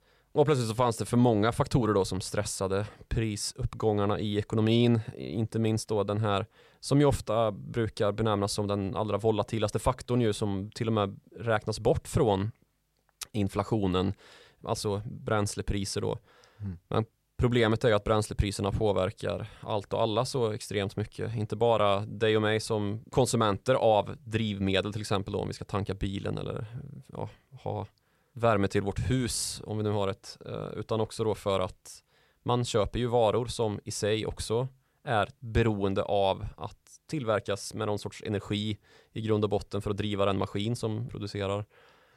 och plötsligt så fanns det för många faktorer då som stressade prisuppgångarna i ekonomin. Inte minst då den här som ju ofta brukar benämnas som den allra volatilaste faktorn ju som till och med räknas bort från inflationen. Alltså bränslepriser då. Mm. Men problemet är ju att bränslepriserna påverkar allt och alla så extremt mycket. Inte bara dig och mig som konsumenter av drivmedel till exempel då, om vi ska tanka bilen eller ja, ha värme till vårt hus, om vi nu har ett, utan också då för att man köper ju varor som i sig också är beroende av att tillverkas med någon sorts energi i grund och botten för att driva den maskin som producerar.